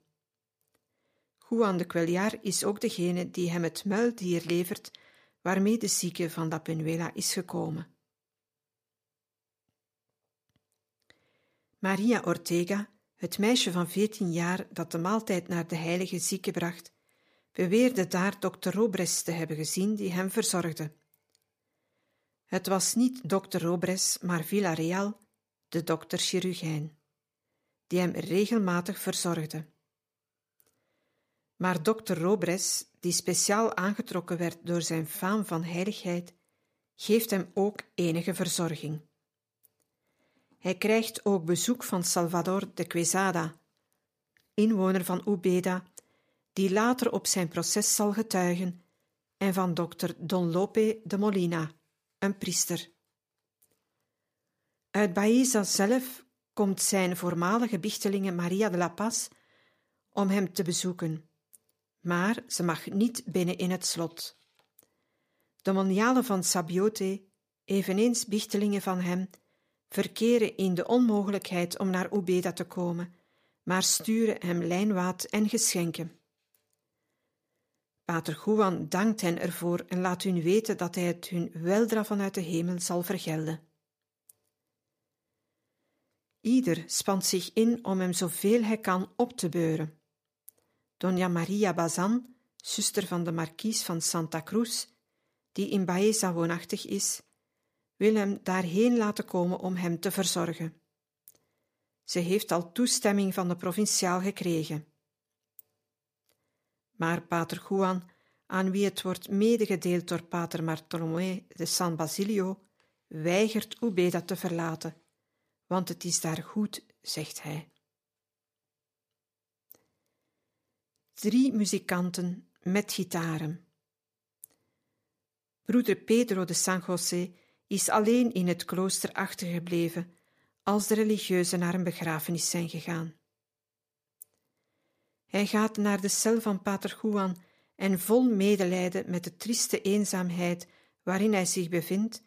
Juan de Queljar is ook degene die hem het muildier levert. Waarmee de zieke van Dapenuela is gekomen. Maria Ortega, het meisje van veertien jaar dat de maaltijd naar de heilige zieke bracht, beweerde daar dokter Robres te hebben gezien die hem verzorgde. Het was niet dokter Robres, maar Villa Real, de dokter-chirurgijn, die hem regelmatig verzorgde. Maar dokter Robres, die speciaal aangetrokken werd door zijn faam van heiligheid, geeft hem ook enige verzorging. Hij krijgt ook bezoek van Salvador de Quesada, inwoner van Ubeda, die later op zijn proces zal getuigen, en van dokter Don Lope de Molina, een priester. Uit Baisa zelf komt zijn voormalige bichtelinge Maria de la Paz om hem te bezoeken. Maar ze mag niet binnen in het slot. De monialen van Sabiote, eveneens biechtelingen van hem, verkeren in de onmogelijkheid om naar Obeda te komen, maar sturen hem lijnwaad en geschenken. Pater Juan dankt hen ervoor en laat hun weten dat hij het hun weldra vanuit de hemel zal vergelden. Ieder spant zich in om hem zoveel hij kan op te beuren. Dona Maria Bazan, zuster van de marquise van Santa Cruz, die in Baeza woonachtig is, wil hem daarheen laten komen om hem te verzorgen. Ze heeft al toestemming van de provinciaal gekregen. Maar pater Juan, aan wie het wordt medegedeeld door pater Martolome de San Basilio, weigert Ubeda te verlaten, want het is daar goed, zegt hij. Drie muzikanten met gitaren. Broeder Pedro de San José is alleen in het klooster achtergebleven, als de religieuzen naar een begrafenis zijn gegaan. Hij gaat naar de cel van Pater Juan en vol medelijden met de trieste eenzaamheid waarin hij zich bevindt